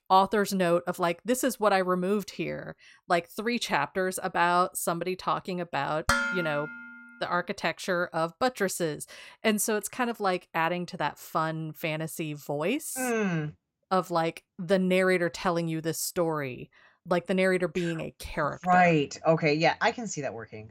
author's note of like this is what I removed here like three chapters about somebody talking about you know the architecture of buttresses. And so it's kind of like adding to that fun fantasy voice mm. of like the narrator telling you this story, like the narrator being a character. Right. Okay, yeah, I can see that working.